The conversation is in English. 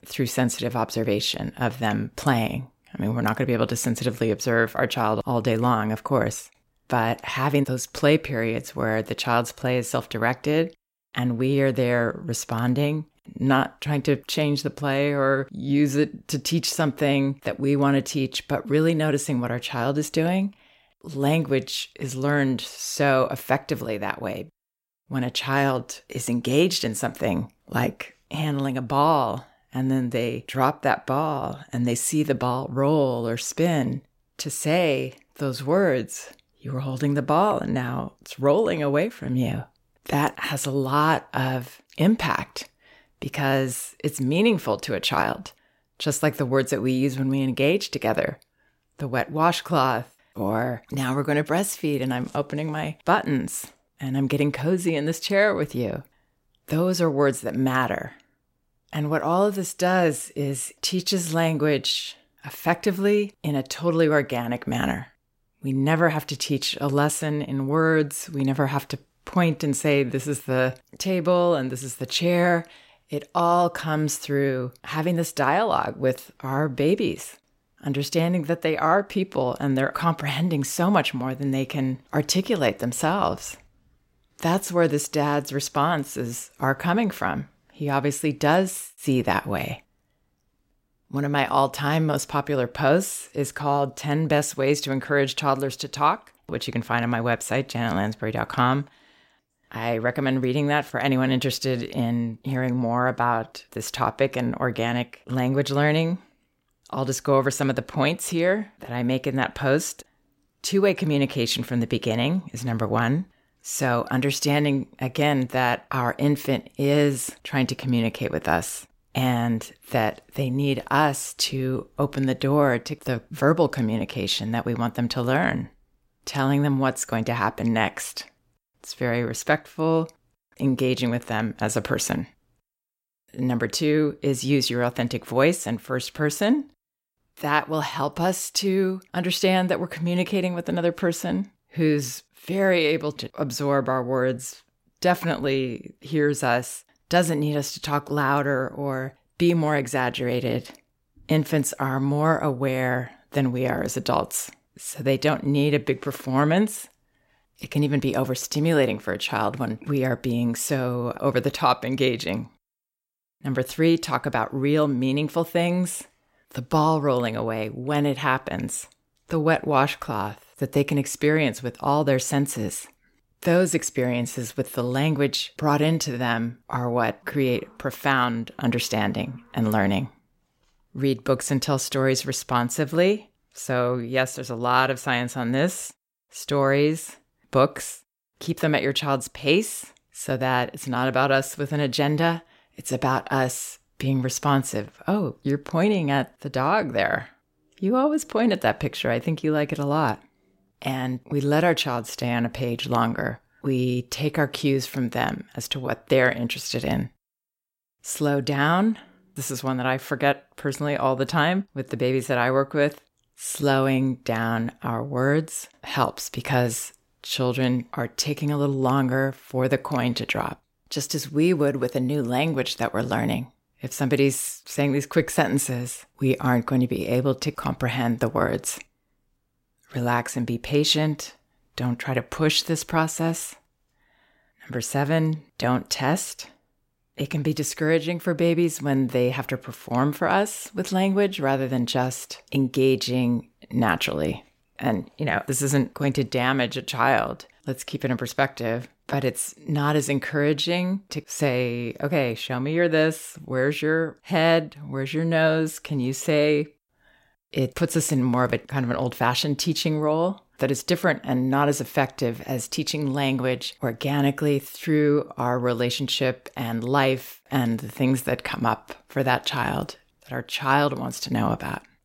through sensitive observation of them playing. I mean, we're not going to be able to sensitively observe our child all day long, of course. But having those play periods where the child's play is self directed and we are there responding, not trying to change the play or use it to teach something that we want to teach, but really noticing what our child is doing language is learned so effectively that way. When a child is engaged in something like handling a ball, and then they drop that ball and they see the ball roll or spin to say those words. You were holding the ball and now it's rolling away from you. That has a lot of impact because it's meaningful to a child. Just like the words that we use when we engage together the wet washcloth, or now we're going to breastfeed and I'm opening my buttons and I'm getting cozy in this chair with you. Those are words that matter and what all of this does is teaches language effectively in a totally organic manner we never have to teach a lesson in words we never have to point and say this is the table and this is the chair it all comes through having this dialogue with our babies understanding that they are people and they're comprehending so much more than they can articulate themselves that's where this dad's responses are coming from he obviously does see that way. One of my all-time most popular posts is called Ten Best Ways to Encourage Toddlers to Talk, which you can find on my website, JanetLansbury.com. I recommend reading that for anyone interested in hearing more about this topic and organic language learning. I'll just go over some of the points here that I make in that post. Two-way communication from the beginning is number one. So, understanding again that our infant is trying to communicate with us and that they need us to open the door to the verbal communication that we want them to learn, telling them what's going to happen next. It's very respectful, engaging with them as a person. Number two is use your authentic voice and first person. That will help us to understand that we're communicating with another person. Who's very able to absorb our words, definitely hears us, doesn't need us to talk louder or be more exaggerated. Infants are more aware than we are as adults, so they don't need a big performance. It can even be overstimulating for a child when we are being so over the top engaging. Number three, talk about real, meaningful things, the ball rolling away when it happens. The wet washcloth that they can experience with all their senses. Those experiences with the language brought into them are what create profound understanding and learning. Read books and tell stories responsively. So, yes, there's a lot of science on this. Stories, books, keep them at your child's pace so that it's not about us with an agenda. It's about us being responsive. Oh, you're pointing at the dog there. You always point at that picture. I think you like it a lot. And we let our child stay on a page longer. We take our cues from them as to what they're interested in. Slow down. This is one that I forget personally all the time with the babies that I work with. Slowing down our words helps because children are taking a little longer for the coin to drop, just as we would with a new language that we're learning. If somebody's saying these quick sentences, we aren't going to be able to comprehend the words. Relax and be patient. Don't try to push this process. Number seven, don't test. It can be discouraging for babies when they have to perform for us with language rather than just engaging naturally. And, you know, this isn't going to damage a child. Let's keep it in perspective but it's not as encouraging to say okay show me your this where's your head where's your nose can you say it puts us in more of a kind of an old fashioned teaching role that is different and not as effective as teaching language organically through our relationship and life and the things that come up for that child that our child wants to know about